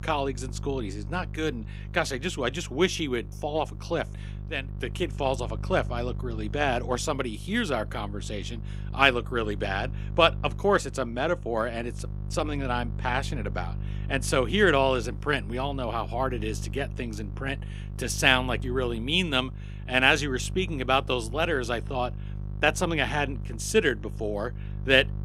colleagues in school. He's, he's not good. And gosh, I just, I just wish he would fall off a cliff." Then the kid falls off a cliff, I look really bad. Or somebody hears our conversation, I look really bad. But of course, it's a metaphor and it's something that I'm passionate about. And so here it all is in print. We all know how hard it is to get things in print to sound like you really mean them. And as you were speaking about those letters, I thought that's something I hadn't considered before that